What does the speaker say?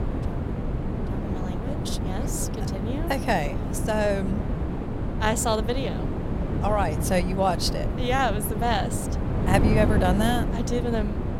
you're talking talking my language yes continue okay so i saw the video all right, so you watched it. Yeah, it was the best. Have you ever done that? I do them